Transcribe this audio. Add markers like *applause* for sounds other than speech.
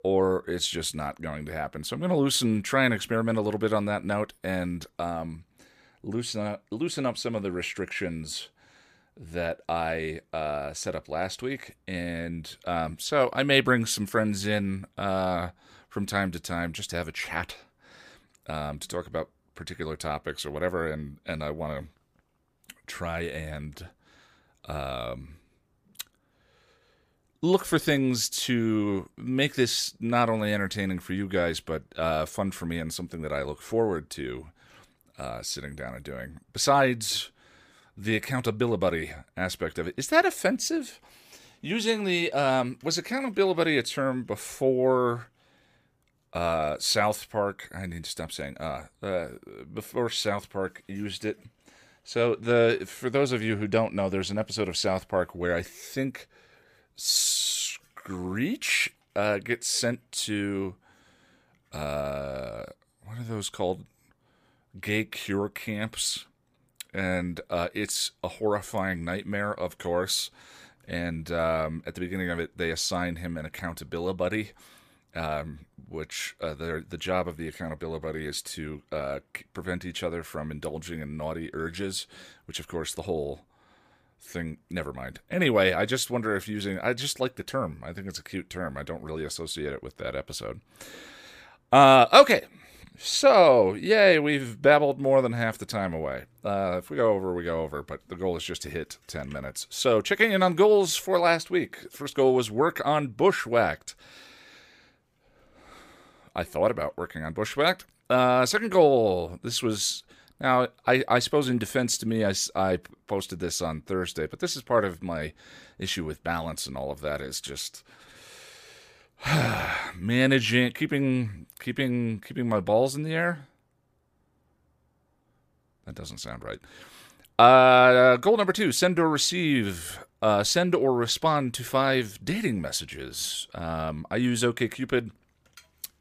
or it's just not going to happen. So I'm going to loosen, try and experiment a little bit on that note, and um, loosen up, loosen up some of the restrictions that I uh, set up last week. And um, so I may bring some friends in uh, from time to time just to have a chat, um, to talk about particular topics or whatever. And and I want to try and. Um, Look for things to make this not only entertaining for you guys, but uh, fun for me and something that I look forward to uh, sitting down and doing. Besides the accountability aspect of it, is that offensive? Using the um, was accountability a term before uh, South Park? I need to stop saying uh, uh, before South Park used it. So the for those of you who don't know, there's an episode of South Park where I think. Screech uh, gets sent to. Uh, what are those called? Gay Cure Camps. And uh, it's a horrifying nightmare, of course. And um, at the beginning of it, they assign him an accountability buddy, um, which uh, the job of the accountability buddy is to uh, prevent each other from indulging in naughty urges, which, of course, the whole. Thing never mind. Anyway, I just wonder if using I just like the term. I think it's a cute term. I don't really associate it with that episode. Uh okay. So yay, we've babbled more than half the time away. Uh if we go over, we go over. But the goal is just to hit ten minutes. So checking in on goals for last week. First goal was work on Bushwhacked. I thought about working on bushwhacked. Uh second goal. This was now, I, I suppose in defense to me, I, I posted this on Thursday, but this is part of my issue with balance and all of that is just *sighs* managing, keeping, keeping, keeping my balls in the air. That doesn't sound right. Uh, goal number two send or receive, uh, send or respond to five dating messages. Um, I use OKCupid